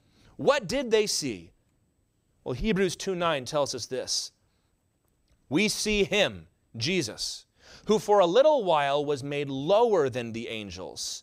What did they see? Well, Hebrews 2.9 tells us this. We see him, Jesus. Who for a little while was made lower than the angels,